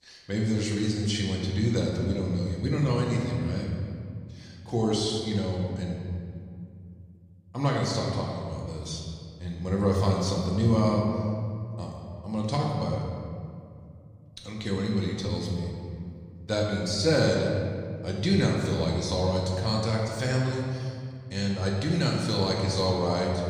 Maybe there's reasons she went to do that that we don't know yet. We don't know anything, right? Of course, you know, and i'm not going to stop talking about this and whenever i find something new out uh, i'm going to talk about it i don't care what anybody tells me that being said i do not feel like it's all right to contact the family and i do not feel like it's all right